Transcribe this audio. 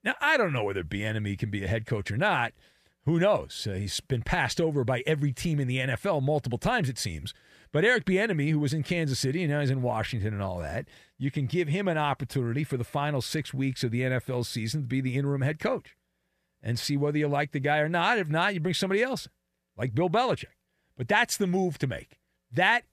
Now, I don't know whether enemy can be a head coach or not. Who knows? He's been passed over by every team in the NFL multiple times, it seems. But Eric Biennami, who was in Kansas City and now he's in Washington and all that, you can give him an opportunity for the final six weeks of the NFL season to be the interim head coach and see whether you like the guy or not. If not, you bring somebody else, in, like Bill Belichick. But that's the move to make. That